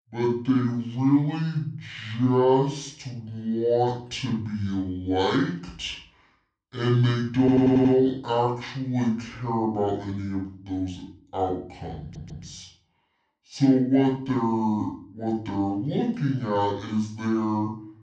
but they really just want to be liked and they don't actually care about any of those outcomes. So what they're what they're looking at is they're